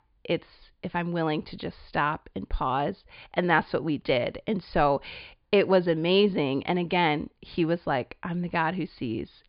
It's if I'm willing to just stop and pause. And that's what we did. And so, it was amazing. And again, he was like, I'm the God who sees,